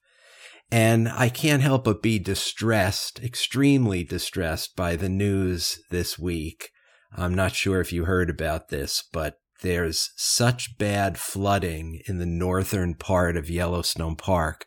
and i can't help but be distressed extremely distressed by the news this week I'm not sure if you heard about this, but there's such bad flooding in the northern part of Yellowstone Park